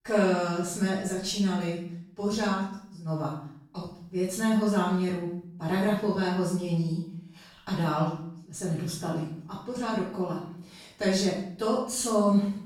uh, jsme začínali. Pořád znova od věcného záměru, paragrafového znění a dál jsme se nedostali. A pořád do kola. Takže to, co